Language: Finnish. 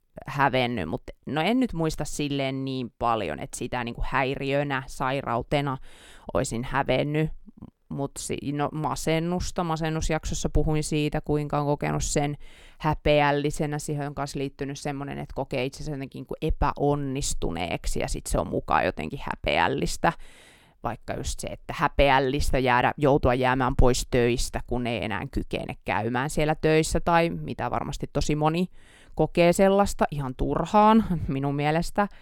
hävennyt, mutta no en nyt muista silleen niin paljon, että sitä niin häiriönä, sairautena olisin hävennyt. Mutta si- no masennusta, masennusjaksossa puhuin siitä, kuinka on kokenut sen häpeällisenä. Siihen on kanssa liittynyt semmoinen, että kokee asiassa jotenkin kuin epäonnistuneeksi, ja sitten se on mukaan jotenkin häpeällistä. Vaikka just se, että häpeällistä jäädä, joutua jäämään pois töistä, kun ei enää kykene käymään siellä töissä, tai mitä varmasti tosi moni kokee sellaista, ihan turhaan, minun mielestä.